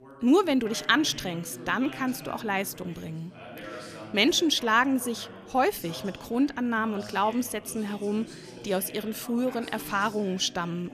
nur wenn du dich anstrengst, dann kannst du auch Leistung bringen. Menschen schlagen sich. Häufig mit Grundannahmen und Glaubenssätzen herum, die aus ihren früheren Erfahrungen stammen,